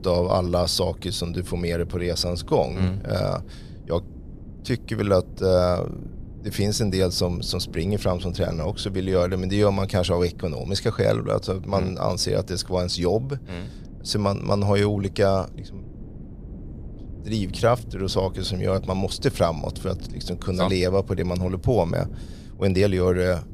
av alla saker som du får med dig på resans gång. Mm. Uh, jag tycker väl att uh, det finns en del som, som springer fram som tränare också vill göra det, men det gör man kanske av ekonomiska skäl. Alltså mm. att man anser att det ska vara ens jobb. Mm. Så man, man har ju olika liksom, drivkrafter och saker som gör att man måste framåt för att liksom, kunna så. leva på det man håller på med. Och en del gör uh,